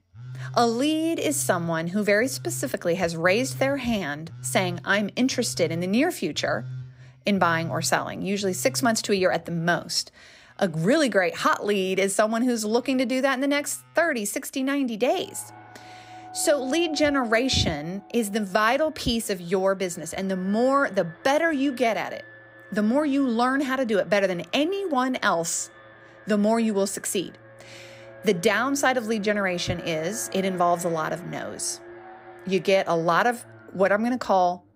A lead is someone who very specifically has raised their hand saying, I'm interested in the near future in buying or selling, usually six months to a year at the most. A really great hot lead is someone who's looking to do that in the next 30, 60, 90 days. So lead generation is the vital piece of your business. And the more, the better you get at it, the more you learn how to do it better than anyone else, the more you will succeed. The downside of lead generation is it involves a lot of no's. You get a lot of what I'm going to call